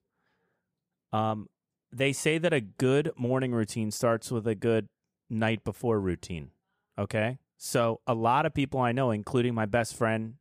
um, they say that a good morning routine starts with a good night before routine. Okay. So a lot of people I know, including my best friend